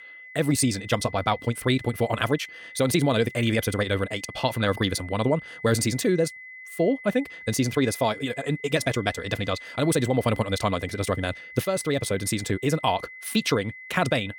every season it jumps up by about 0.3 to 0.4 on average so in season one i don't think any of the episodes are rated over an eight apart from layer of grievous and one other one whereas in season two there's Four, I think. Then season three. There's five. You know, and it gets better and better. It definitely does. And I will say just one more final point on this timeline thing because it does drive me mad. The first three episodes in season two is an arc featuring Cad Bane